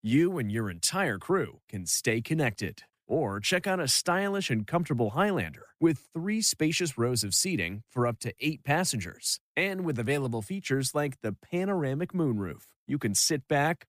you and your entire crew can stay connected. Or check out a stylish and comfortable Highlander with three spacious rows of seating for up to eight passengers. And with available features like the panoramic moonroof, you can sit back,